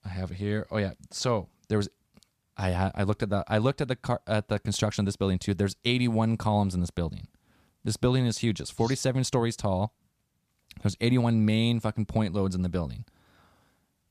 i have it here oh yeah so there was i i looked at the i looked at the car, at the construction of this building too there's 81 columns in this building this building is huge it's 47 stories tall there's 81 main fucking point loads in the building